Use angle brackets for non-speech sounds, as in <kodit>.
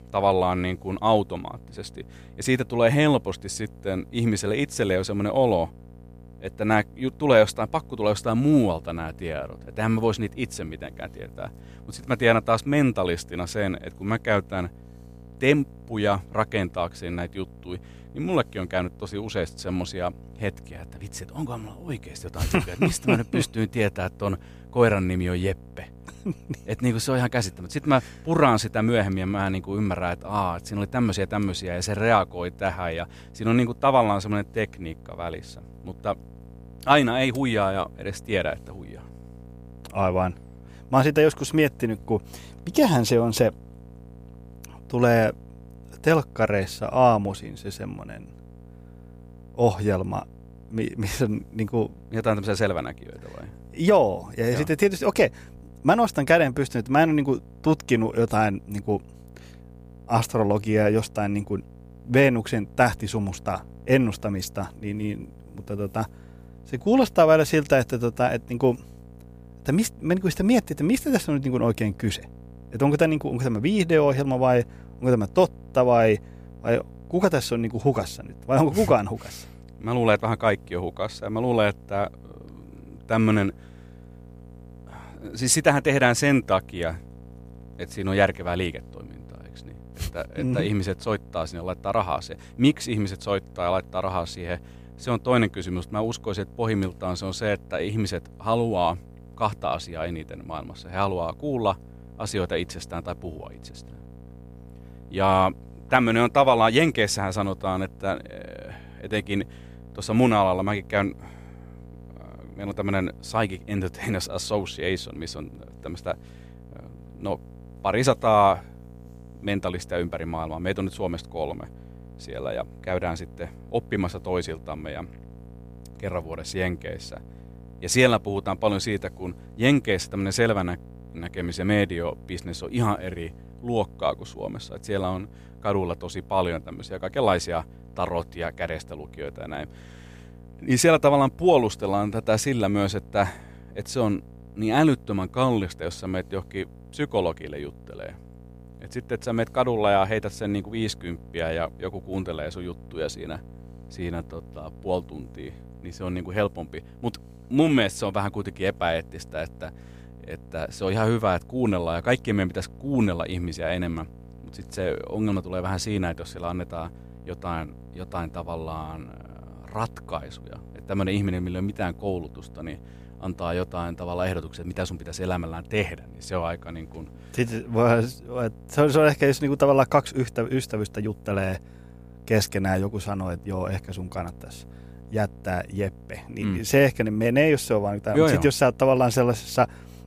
tavallaan niin kuin automaattisesti. Ja siitä tulee helposti sitten ihmiselle itselle jo semmoinen olo, että nämä ju- tulee jostain, pakko tulee jostain muualta nämä tiedot. Että en mä voisi niitä itse mitenkään tietää. Mutta sitten mä tiedän taas mentalistina sen, että kun mä käytän temp- ja rakentaakseen näitä juttui niin mullekin on käynyt tosi useasti semmoisia hetkiä, että vitsi, että onko mulla oikeasti jotain tyyppiä, mistä mä nyt pystyin tietämään, että on koiran nimi on Jeppe. <tipiä> että niinku se on ihan käsittämättä. Sitten mä puraan sitä myöhemmin ja mä niinku ymmärrän, että, Aa, että siinä oli tämmöisiä ja tämmöisiä ja se reagoi tähän ja siinä on niinku tavallaan semmoinen tekniikka välissä. Mutta aina ei huijaa ja edes tiedä, että huijaa. Aivan. Mä oon joskus miettinyt, kun mikähän se on se, tulee telkkareissa aamuisin se semmoinen ohjelma, missä on niin kuin... Jotain tämmöisiä selvänäkijöitä, vai? <kodit> Joo, ja, ja jo. sitten tietysti, okei, mä nostan käden pystyyn, että mä en ole niinku tutkinut jotain niin astrologiaa, jostain niin kuin tähtisumusta ennustamista, niin, niin mutta tota, se kuulostaa vähän siltä, että tota, et niinku, että niin kuin mä niin sitä miettii, että mistä tässä on nyt niin oikein kyse? Että onko tämä niin onko tämä video-ohjelma, vai onko tämä totta? Vai, vai kuka tässä on niinku hukassa nyt? Vai onko kukaan hukassa? Mä luulen, että vähän kaikki on hukassa. Mä luulen, että tämmönen... siis Sitähän tehdään sen takia, että siinä on järkevää liiketoimintaa, eikö niin? että, mm-hmm. että ihmiset soittaa sinne ja laittaa rahaa siihen. Miksi ihmiset soittaa ja laittaa rahaa siihen, se on toinen kysymys. Mä uskoisin, että pohjimmiltaan se on se, että ihmiset haluaa kahta asiaa eniten maailmassa. He haluaa kuulla asioita itsestään tai puhua itsestään. Ja tämmöinen on tavallaan, Jenkeissähän sanotaan, että etenkin tuossa mun alalla, mäkin käyn, meillä on tämmöinen Psychic Entertainers Association, missä on tämmöistä, no parisataa mentalistia ympäri maailmaa. Meitä on nyt Suomesta kolme siellä ja käydään sitten oppimassa toisiltamme ja kerran vuodessa Jenkeissä. Ja siellä puhutaan paljon siitä, kun Jenkeissä tämmöinen selvänä näkemisen ja on ihan eri luokkaa kuin Suomessa. että siellä on kadulla tosi paljon tämmöisiä kaikenlaisia tarotia, ja kädestä lukioita ja näin. Niin siellä tavallaan puolustellaan tätä sillä myös, että, että, se on niin älyttömän kallista, jos sä meet johonkin psykologille juttelee. Et sitten, että sä meet kadulla ja heität sen niin 50 ja joku kuuntelee sun juttuja siinä, siinä tota puoli tuntia, niin se on niin kuin helpompi. Mutta mun mielestä se on vähän kuitenkin epäeettistä, että, että se on ihan hyvä, että kuunnellaan, ja kaikkien meidän pitäisi kuunnella ihmisiä enemmän, mutta sitten se ongelma tulee vähän siinä, että jos siellä annetaan jotain, jotain tavallaan ratkaisuja, että tämmöinen ihminen, millä ei ole mitään koulutusta, niin antaa jotain tavallaan ehdotuksia, että mitä sun pitäisi elämällään tehdä, niin se on aika niin kuin... Se, se on ehkä, jos niinku tavallaan kaksi yhtä, ystävystä juttelee keskenään, joku sanoo, että joo, ehkä sun kannattaisi jättää jeppe, niin mm. se ehkä niin menee, jos se on vain... mutta jos sä oot tavallaan sellaisessa